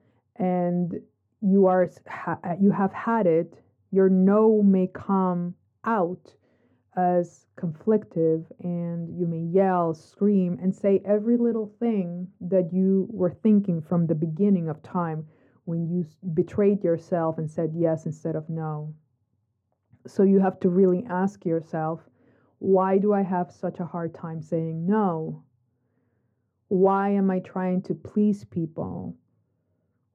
and you are you have had it your no may come out as conflictive and you may yell scream and say every little thing that you were thinking from the beginning of time when you betrayed yourself and said yes instead of no so you have to really ask yourself why do i have such a hard time saying no why am i trying to please people